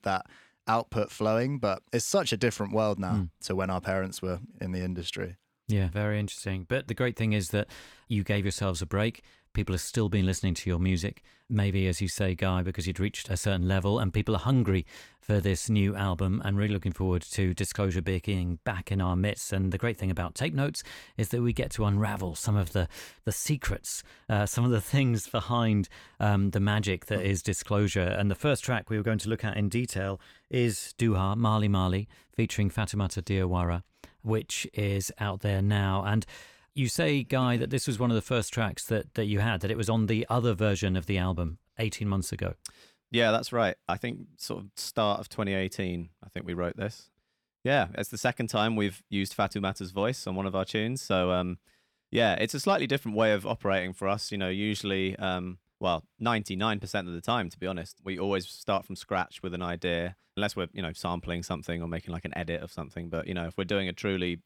that. Output flowing, but it's such a different world now mm. to when our parents were in the industry. Yeah, very interesting. But the great thing is that you gave yourselves a break. People have still been listening to your music, maybe, as you say, Guy, because you'd reached a certain level. And people are hungry for this new album and really looking forward to Disclosure being back in our midst. And the great thing about Take Notes is that we get to unravel some of the, the secrets, uh, some of the things behind um, the magic that is Disclosure. And the first track we were going to look at in detail is Duha, Mali Mali, featuring Fatimata Diawara which is out there now and you say guy that this was one of the first tracks that, that you had that it was on the other version of the album 18 months ago yeah that's right i think sort of start of 2018 i think we wrote this yeah it's the second time we've used fatu mata's voice on one of our tunes so um yeah it's a slightly different way of operating for us you know usually um well 99% of the time to be honest we always start from scratch with an idea unless we're you know sampling something or making like an edit of something but you know if we're doing a truly